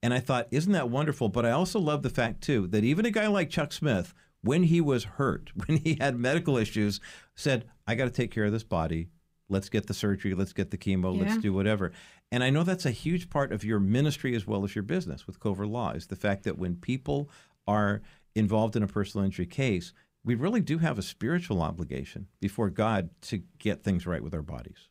and i thought isn't that wonderful but i also love the fact too that even a guy like chuck smith when he was hurt when he had medical issues said i got to take care of this body let's get the surgery let's get the chemo yeah. let's do whatever and i know that's a huge part of your ministry as well as your business with cover law is the fact that when people are Involved in a personal injury case, we really do have a spiritual obligation before God to get things right with our bodies.